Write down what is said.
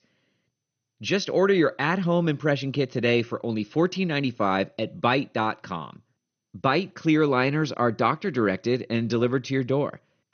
Just order your at-home impression kit today for only 14.95 at Byte.com. Bite Clear Liners are doctor-directed and delivered to your door.